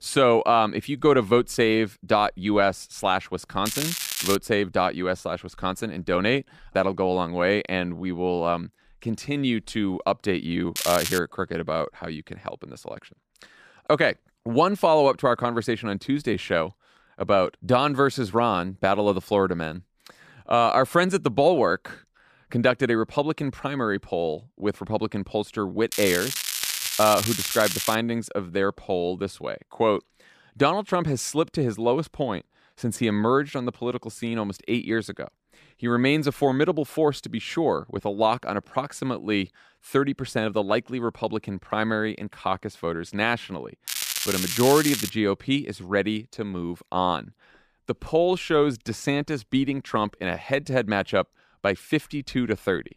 So, um, if you go to votesave.us/wisconsin, votesave.us/wisconsin, and donate, that'll go a long way. And we will um, continue to update you uh, here at Crooked about how you can help in this election. Okay, one follow up to our conversation on Tuesday's show about Don versus Ron, Battle of the Florida Men. Uh, our friends at the Bulwark conducted a Republican primary poll with Republican pollster Whit Ayers. Uh, who described the findings of their poll this way, quote, Donald Trump has slipped to his lowest point since he emerged on the political scene almost eight years ago. He remains a formidable force to be sure, with a lock on approximately 30% of the likely Republican primary and caucus voters nationally. But a majority of the GOP is ready to move on. The poll shows DeSantis beating Trump in a head-to-head matchup by 52 to 30.